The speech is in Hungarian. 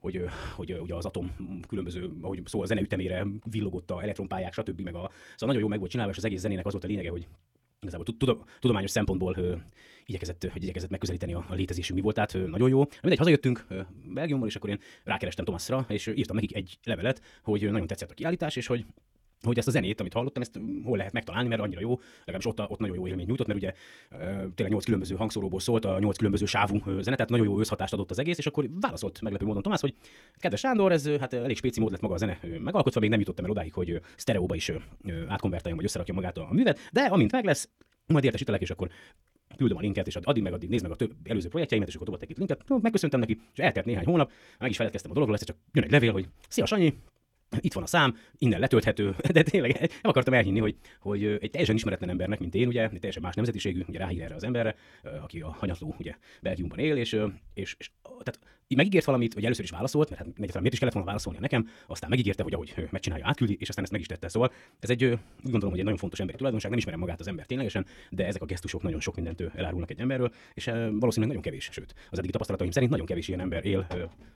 hogy, hogy ugye az atom különböző, ahogy szó a zene ütemére villogott a elektronpályák, stb. Meg a... Szóval nagyon jó meg volt csinálva, és az egész zenének az volt a lényege, hogy igazából tudományos szempontból ö, igyekezett, ö, hogy igyekezett megközelíteni a, a, létezésünk mi volt, tehát ö, nagyon jó. De mindegy, hazajöttünk ö, Belgiumból, és akkor én rákerestem Thomasra, és írtam nekik egy levelet, hogy nagyon tetszett a kiállítás, és hogy, hogy ezt a zenét, amit hallottam, ezt hol lehet megtalálni, mert annyira jó, legalábbis ott, a, ott nagyon jó élményt nyújtott, mert ugye tényleg nyolc különböző hangszóróból szólt, a nyolc különböző sávú zene, tehát nagyon jó őszhatást adott az egész, és akkor válaszolt meglepő módon Tomás, hogy kedves Sándor, ez hát elég spéci mód lett maga a zene megalkotva, még nem jutottam el odáig, hogy sztereóba is átkonvertáljon, vagy összerakjon magát a, a művet, de amint meg lesz. majd értesítelek, és akkor küldöm a linket, és addig meg addig nézd meg a több előző projektjeimet, és akkor dobott egy-két linket, Jó, megköszöntem neki, és eltelt néhány hónap, meg is feledkeztem a dologról, ezt csak jön egy levél, hogy szia Sanyi, itt van a szám, innen letölthető, de tényleg nem akartam elhinni, hogy hogy egy teljesen ismeretlen embernek, mint én, ugye, egy teljesen más nemzetiségű, ugye ráír erre az emberre, aki a hanyatló, ugye, Belgiumban él, és, és, és tehát megígért valamit, hogy először is válaszolt, mert hát egyáltalán miért is kellett volna válaszolnia nekem, aztán megígérte, hogy ahogy megcsinálja, átküldi, és aztán ezt meg is tette. Szóval ez egy úgy gondolom, hogy egy nagyon fontos emberi tulajdonság. Nem ismerem magát az ember ténylegesen, de ezek a gesztusok nagyon sok mindent elárulnak egy emberről, és valószínűleg nagyon kevés, sőt, az eddigi tapasztalataim szerint nagyon kevés ilyen ember él